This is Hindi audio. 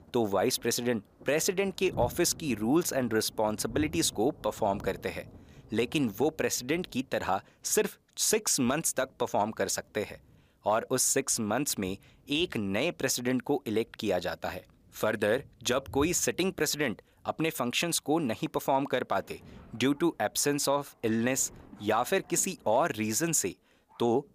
तो वाइस प्रेसिडेंट प्रेसिडेंट के ऑफिस की रूल्स एंड रिस्पॉन्सिबिलिटीज को परफॉर्म करते हैं लेकिन वो प्रेसिडेंट की तरह सिर्फ सिक्स मंथ्स तक परफॉर्म कर सकते हैं और उस सिक्स मंथ्स में एक नए प्रेसिडेंट को इलेक्ट किया जाता है फर्दर जब कोई सिटिंग प्रेसिडेंट अपने फंक्शंस को नहीं परफॉर्म कर पाते due to absence of illness या फिर किसी और रीजन से तो